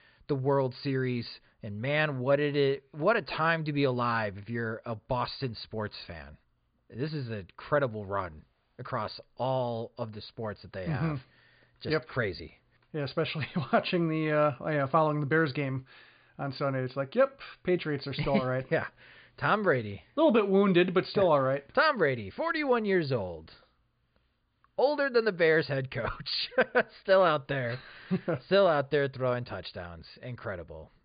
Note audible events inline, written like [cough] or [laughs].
the world series and man what it is, what a time to be alive if you're a boston sports fan this is an incredible run across all of the sports that they have mm-hmm. just yep. crazy yeah especially watching the uh oh, yeah, following the bears game on sunday it's like yep patriots are still all right [laughs] yeah tom brady a little bit wounded but still tom. all right tom brady 41 years old older than the bears head coach [laughs] still out there [laughs] still out there throwing touchdowns incredible